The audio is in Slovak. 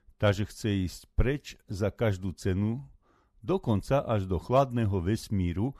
takže chce ísť preč za každú cenu, dokonca až do chladného vesmíru,